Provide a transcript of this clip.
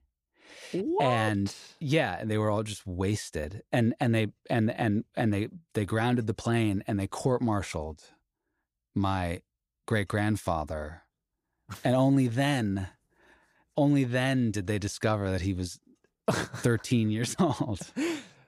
What? And yeah, and they were all just wasted, and and they and and and they they grounded the plane, and they court-martialed my great grandfather, and only then, only then did they discover that he was thirteen years old.